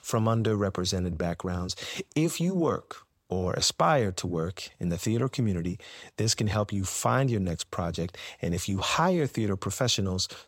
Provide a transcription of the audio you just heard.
from underrepresented backgrounds. If you work or aspire to work in the theater community. This can help you find your next project. And if you hire theater professionals,